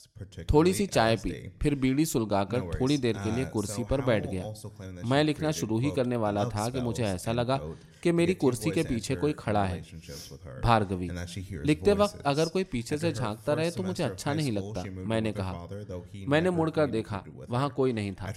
تھوڑی سی چائے پی پھر بیڑی سلگا کر تھوڑی دیر کے لیے کرسی پر بیٹھ گیا میں لکھنا شروع ہی کرنے والا تھا کہ مجھے ایسا لگا کہ میری کرسی کے پیچھے کوئی کھڑا ہے بھارگوی لکھتے وقت اگر کوئی پیچھے سے جھانکتا رہے تو مجھے اچھا نہیں لگتا میں نے کہا میں نے مڑ کر دیکھا وہاں کوئی نہیں تھا